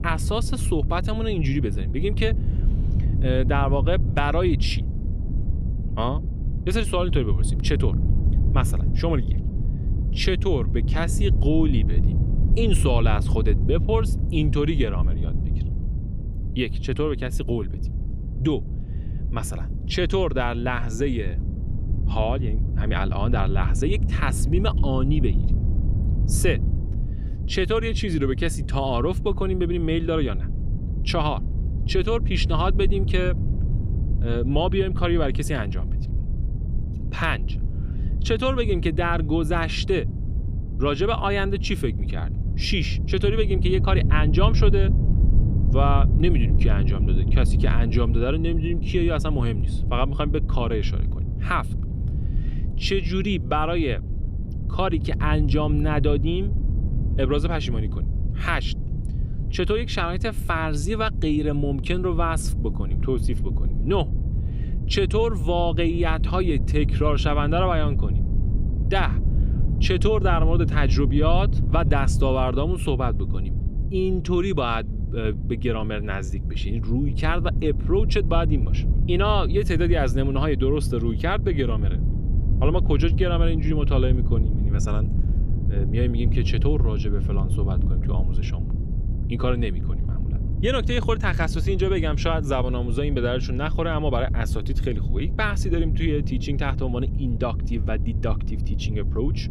اساس صحبتمون رو اینجوری بذاریم بگیم که در واقع برای چی؟ یه سری سوال اینطوری بپرسیم چطور؟ مثلا شما یک چطور به کسی قولی بدیم؟ این سوال از خودت بپرس اینطوری گرامر یاد بگیر یک چطور به کسی قول بدیم؟ دو مثلا چطور در لحظه حال یعنی همین الان در لحظه یک تصمیم آنی بگیریم؟ سه چطور یه چیزی رو به کسی تعارف بکنیم ببینیم میل داره یا نه؟ چهار چطور پیشنهاد بدیم که ما بیایم کاری بر کسی انجام بدیم؟ پنج چطور بگیم که در گذشته راجع به آینده چی فکر میکردیم؟ شیش چطوری بگیم که یه کاری انجام شده و نمیدونیم کی انجام داده کسی که انجام داده رو نمیدونیم کیه یا اصلا مهم نیست فقط میخوایم به کاره اشاره کنیم هفت چجوری برای کاری که انجام ندادیم ابراز پشیمانی کنیم هشت چطور یک شرایط فرضی و غیر ممکن رو وصف بکنیم توصیف بکنیم نه چطور واقعیت های تکرار شونده رو بیان کنیم ده چطور در مورد تجربیات و دستاوردامون صحبت بکنیم اینطوری باید به گرامر نزدیک بشه یعنی روی کرد و اپروچت باید این باشه اینا یه تعدادی از نمونه های درست روی کرد به گرامره حالا ما کجا گرامر اینجوری مطالعه میکنیم یعنی مثلا میای میگیم که چطور راجع به فلان صحبت کنیم تو آموزشامون این کارو نمی‌کنیم معمولا یه نکته خور تخصصی اینجا بگم شاید زبان آموزای این به دردشون نخوره اما برای اساتید خیلی خوبه یک بحثی داریم توی تیچینگ تحت عنوان اینداکتیو و دیداکتیو تیچینگ اپروچ